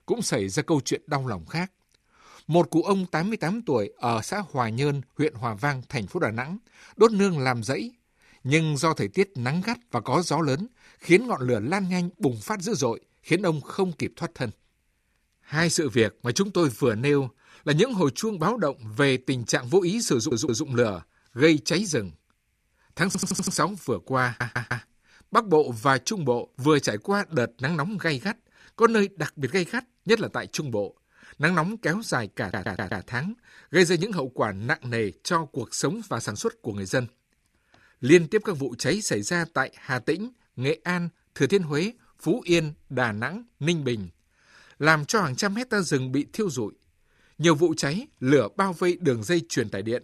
cũng xảy ra câu chuyện đau lòng khác. Một cụ ông 88 tuổi ở xã Hòa Nhơn, huyện Hòa Vang, thành phố Đà Nẵng đốt nương làm rẫy. Nhưng do thời tiết nắng gắt và có gió lớn khiến ngọn lửa lan nhanh bùng phát dữ dội khiến ông không kịp thoát thân. Hai sự việc mà chúng tôi vừa nêu là những hồi chuông báo động về tình trạng vô ý sử dụng lửa gây cháy rừng. Tháng 6 vừa qua, Bắc Bộ và Trung Bộ vừa trải qua đợt nắng nóng gay gắt, có nơi đặc biệt gây gắt, nhất là tại Trung Bộ. Nắng nóng kéo dài cả tháng, gây ra những hậu quả nặng nề cho cuộc sống và sản xuất của người dân. Liên tiếp các vụ cháy xảy ra tại Hà Tĩnh, Nghệ An, Thừa Thiên Huế, Phú Yên, Đà Nẵng, Ninh Bình, làm cho hàng trăm hecta rừng bị thiêu rụi. Nhiều vụ cháy, lửa bao vây đường dây truyền tải điện,